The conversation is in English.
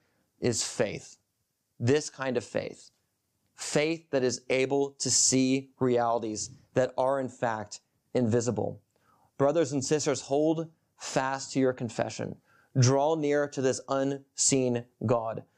is faith. This kind of faith. Faith that is able to see realities that are, in fact, invisible. Brothers and sisters, hold fast to your confession. Draw near to this unseen God.